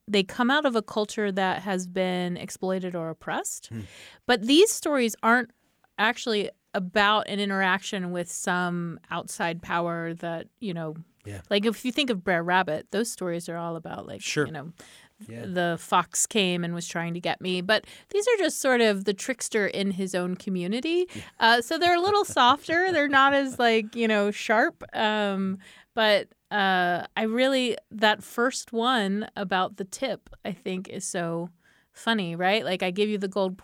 they come out of a culture that has been exploited or oppressed hmm. but these stories aren't actually about an interaction with some outside power that you know yeah. like if you think of brer rabbit those stories are all about like sure. you know yeah. the fox came and was trying to get me but these are just sort of the trickster in his own community yeah. uh, so they're a little softer they're not as like you know sharp um, but uh, i really that first one about the tip i think is so funny right like i give you the gold